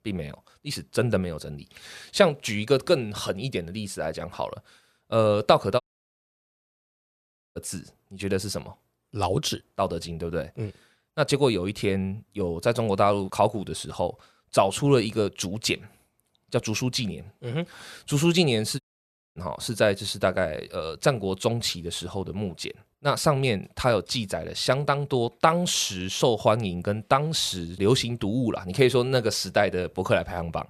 并没有，历史真的没有真理。像举一个更狠一点的历史来讲好了，呃，道可道个字。你觉得是什么？老子《道德经》，对不对？嗯。那结果有一天有在中国大陆考古的时候，找出了一个竹简，叫《竹书纪年》嗯。竹书纪年》是哈、哦、是在就是大概呃战国中期的时候的木简。那上面它有记载了相当多当时受欢迎跟当时流行读物啦。你可以说那个时代的博客莱排行